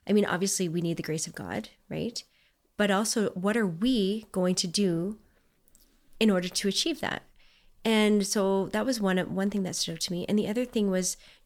I mean obviously we need the grace of God, right But also what are we going to do in order to achieve that? And so that was one one thing that stood up to me, and the other thing was